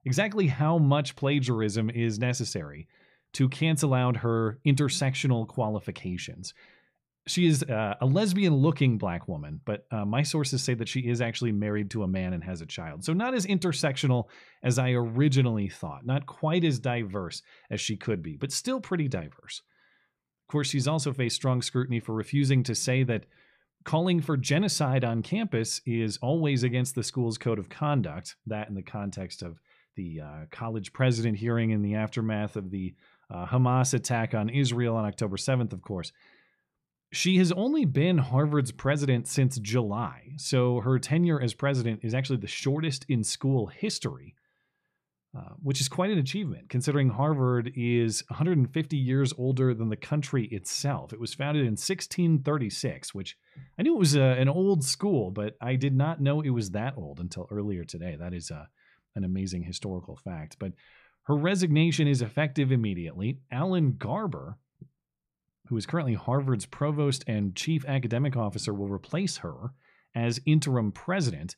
exactly how much plagiarism is necessary to cancel out her intersectional qualifications. She is uh, a lesbian looking black woman, but uh, my sources say that she is actually married to a man and has a child. So, not as intersectional as I originally thought, not quite as diverse as she could be, but still pretty diverse. Of course, she's also faced strong scrutiny for refusing to say that calling for genocide on campus is always against the school's code of conduct. That, in the context of the uh, college president hearing in the aftermath of the uh, Hamas attack on Israel on October 7th, of course. She has only been Harvard's president since July. So her tenure as president is actually the shortest in school history. Uh, which is quite an achievement considering Harvard is 150 years older than the country itself. It was founded in 1636, which I knew it was uh, an old school, but I did not know it was that old until earlier today. That is uh, an amazing historical fact. But her resignation is effective immediately. Alan Garber, who is currently Harvard's provost and chief academic officer will replace her as interim president.